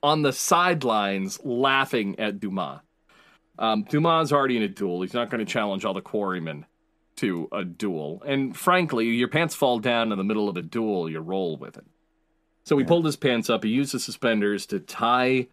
on the sidelines laughing at dumas um, dumas is already in a duel he's not going to challenge all the quarrymen to a duel and frankly your pants fall down in the middle of a duel you roll with it so he pulled his pants up he used the suspenders to tie